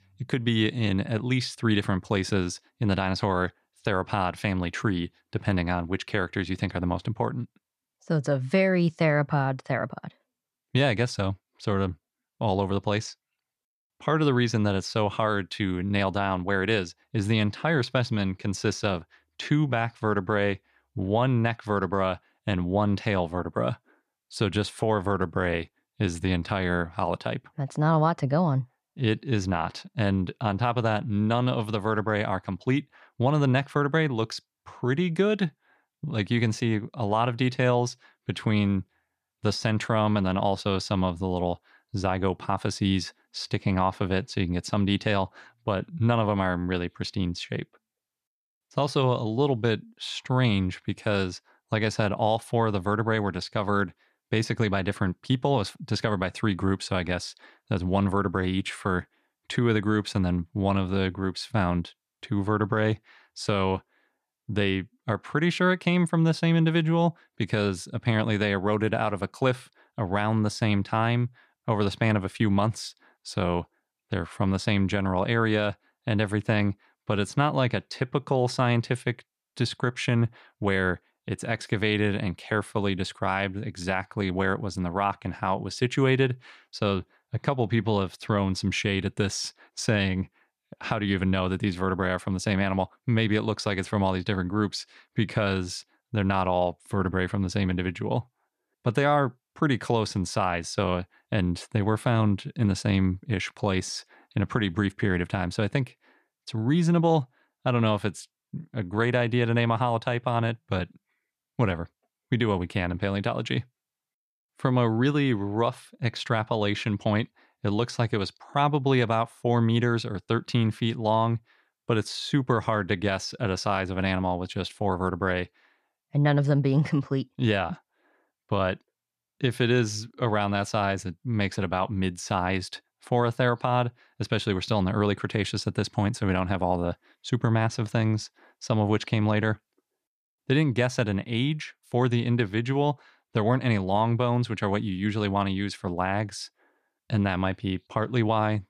it could be in at least three different places in the dinosaur theropod family tree, depending on which characters you think are the most important. So it's a very theropod theropod. Yeah, I guess so. Sort of all over the place. Part of the reason that it's so hard to nail down where it is is the entire specimen consists of two back vertebrae, one neck vertebra, and one tail vertebra. So just four vertebrae. Is the entire holotype. That's not a lot to go on. It is not. And on top of that, none of the vertebrae are complete. One of the neck vertebrae looks pretty good. Like you can see a lot of details between the centrum and then also some of the little zygopophyses sticking off of it. So you can get some detail, but none of them are in really pristine shape. It's also a little bit strange because, like I said, all four of the vertebrae were discovered. Basically, by different people. It was discovered by three groups. So, I guess there's one vertebrae each for two of the groups, and then one of the groups found two vertebrae. So, they are pretty sure it came from the same individual because apparently they eroded out of a cliff around the same time over the span of a few months. So, they're from the same general area and everything. But it's not like a typical scientific description where it's excavated and carefully described exactly where it was in the rock and how it was situated so a couple of people have thrown some shade at this saying how do you even know that these vertebrae are from the same animal maybe it looks like it's from all these different groups because they're not all vertebrae from the same individual but they are pretty close in size so and they were found in the same ish place in a pretty brief period of time so i think it's reasonable i don't know if it's a great idea to name a holotype on it but Whatever. We do what we can in paleontology. From a really rough extrapolation point, it looks like it was probably about four meters or 13 feet long, but it's super hard to guess at a size of an animal with just four vertebrae. And none of them being complete. Yeah. But if it is around that size, it makes it about mid sized for a theropod, especially we're still in the early Cretaceous at this point, so we don't have all the supermassive things, some of which came later. They didn't guess at an age for the individual. There weren't any long bones, which are what you usually want to use for lags. And that might be partly why.